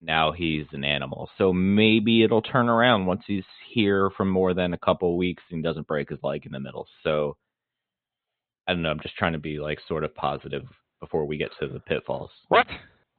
now he's an animal so maybe it'll turn around once he's here for more than a couple of weeks and doesn't break his leg in the middle so I don't know. I'm just trying to be like sort of positive before we get to the pitfalls. What?